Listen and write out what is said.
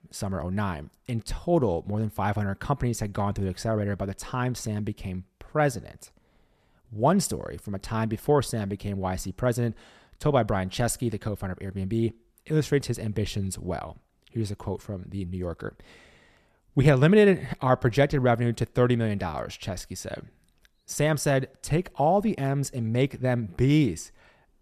summer 09. In total, more than 500 companies had gone through the accelerator by the time Sam became president. One story from a time before Sam became YC president, told by Brian Chesky, the co founder of Airbnb, illustrates his ambitions well. Here's a quote from the New Yorker We had limited our projected revenue to $30 million, Chesky said. Sam said, Take all the M's and make them B's.